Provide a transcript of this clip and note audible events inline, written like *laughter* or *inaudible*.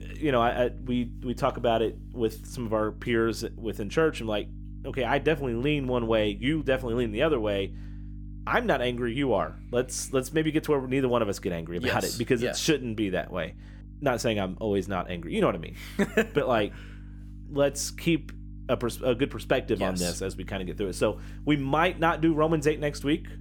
you know I, I we we talk about it with some of our peers within church I'm like okay I definitely lean one way you definitely lean the other way I'm not angry you are let's let's maybe get to where neither one of us get angry about yes. it because yes. it shouldn't be that way. Not saying I'm always not angry, you know what I mean. *laughs* but like, let's keep a, pers- a good perspective yes. on this as we kind of get through it. So we might not do Romans eight next week.